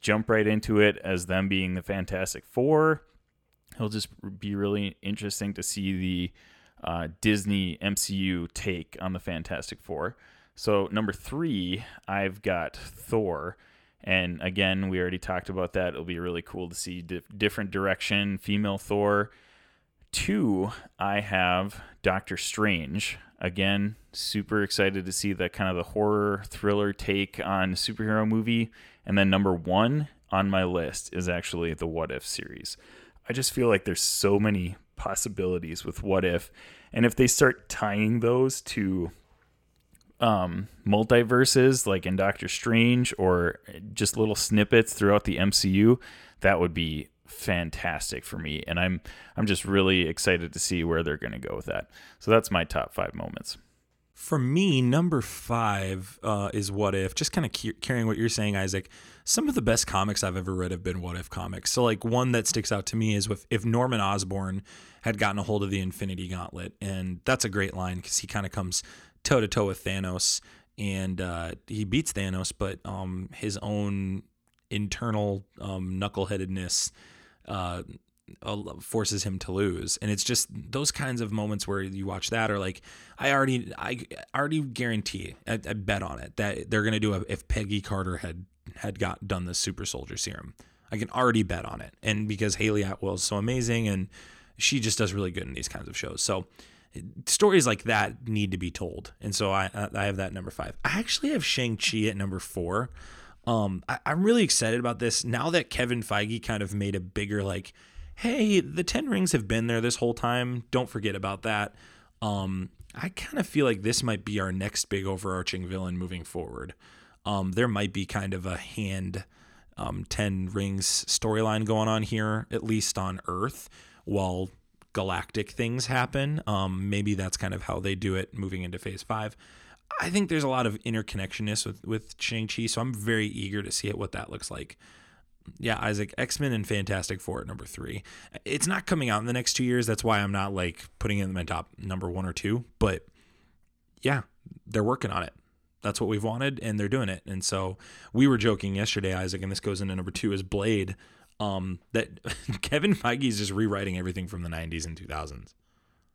jump right into it as them being the fantastic four it'll just be really interesting to see the uh, disney mcu take on the fantastic four so number three i've got thor and again we already talked about that it'll be really cool to see di- different direction female thor two i have dr strange again super excited to see that kind of the horror thriller take on superhero movie and then number one on my list is actually the what if series i just feel like there's so many possibilities with what if and if they start tying those to Multiverses, like in Doctor Strange, or just little snippets throughout the MCU, that would be fantastic for me. And I'm, I'm just really excited to see where they're going to go with that. So that's my top five moments. For me, number five uh, is What If? Just kind of carrying what you're saying, Isaac. Some of the best comics I've ever read have been What If comics. So, like one that sticks out to me is with if Norman Osborn had gotten a hold of the Infinity Gauntlet, and that's a great line because he kind of comes. Toe to toe with Thanos, and uh, he beats Thanos, but um, his own internal um, knuckleheadedness uh, forces him to lose. And it's just those kinds of moments where you watch that are like, I already, I already guarantee, I, I bet on it that they're going to do a. If Peggy Carter had had got done the Super Soldier Serum, I can already bet on it. And because Haley Atwell is so amazing, and she just does really good in these kinds of shows, so. Stories like that need to be told, and so I I have that number five. I actually have Shang Chi at number four. Um, I, I'm really excited about this now that Kevin Feige kind of made a bigger like, hey, the Ten Rings have been there this whole time. Don't forget about that. Um, I kind of feel like this might be our next big overarching villain moving forward. Um, there might be kind of a hand um, Ten Rings storyline going on here at least on Earth, while. Galactic things happen. Um, maybe that's kind of how they do it. Moving into phase five, I think there's a lot of interconnectionness with, with Shang Chi. So I'm very eager to see what that looks like. Yeah, Isaac, X Men and Fantastic Four at number three. It's not coming out in the next two years. That's why I'm not like putting it in my top number one or two. But yeah, they're working on it. That's what we've wanted, and they're doing it. And so we were joking yesterday, Isaac, and this goes into number two is Blade. Um, that Kevin Feige is just rewriting everything from the '90s and 2000s,